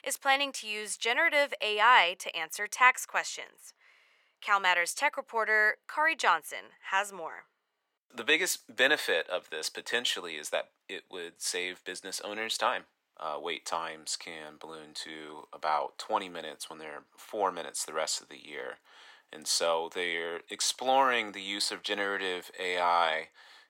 is planning to use generative AI to answer tax questions. CalMatters tech reporter Kari Johnson has more. The biggest benefit of this potentially is that it would save business owners time. Uh, wait times can balloon to about 20 minutes when they're four minutes the rest of the year. And so they're exploring the use of generative AI